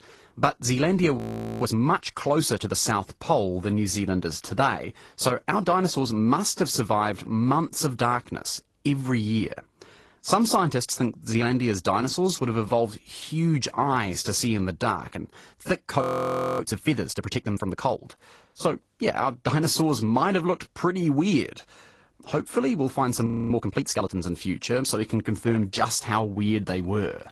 But Zealandia was much closer to the South Pole than New Zealand is today, so our dinosaurs must have survived months of darkness every year. Some scientists think Zealandia's dinosaurs would have evolved huge eyes to see in the dark and thick coats of feathers to protect them from the cold. So, yeah, our dinosaurs might have looked pretty weird hopefully we'll find some more complete skeletons in future so we can confirm just how weird they were